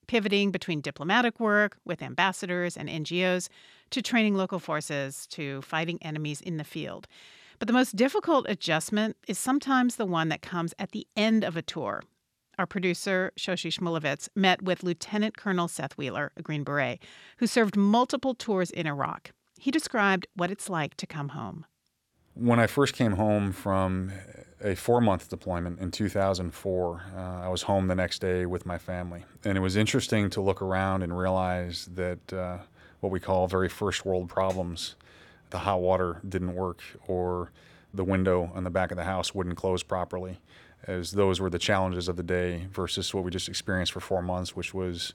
pivoting between diplomatic work with ambassadors and NGOs to training local forces, to fighting enemies in the field. But the most difficult adjustment is sometimes the one that comes at the end of a tour. Our producer, Shoshi Shmulevitz, met with Lieutenant Colonel Seth Wheeler, a Green Beret, who served multiple tours in Iraq. He described what it's like to come home. When I first came home from a four month deployment in 2004, uh, I was home the next day with my family. And it was interesting to look around and realize that uh, what we call very first world problems the hot water didn't work, or the window on the back of the house wouldn't close properly. As those were the challenges of the day versus what we just experienced for four months, which was